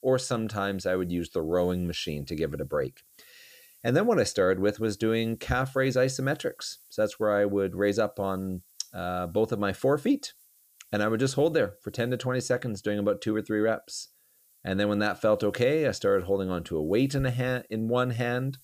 or sometimes I would use the rowing machine to give it a break. And then what I started with was doing calf raise isometrics. So that's where I would raise up on uh, both of my four feet and I would just hold there for 10 to 20 seconds, doing about two or three reps. And then when that felt okay, I started holding on to a weight in a hand, in one hand